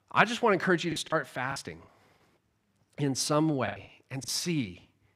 i just want to encourage you to start fasting in some way and see